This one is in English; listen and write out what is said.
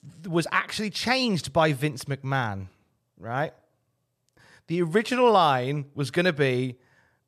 was actually changed by Vince McMahon, right? The original line was going to be